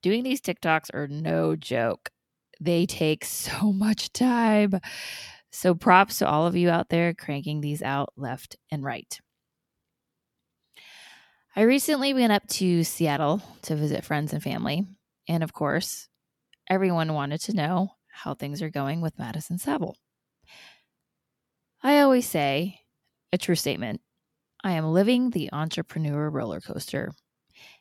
doing these tiktoks are no joke they take so much time so props to all of you out there cranking these out left and right i recently went up to seattle to visit friends and family and of course everyone wanted to know how things are going with madison saville i always say a true statement i am living the entrepreneur roller coaster